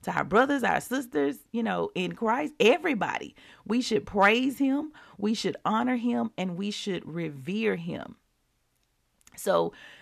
to our brothers, our sisters, you know, in Christ, everybody. We should praise him, we should honor him, and we should revere him. So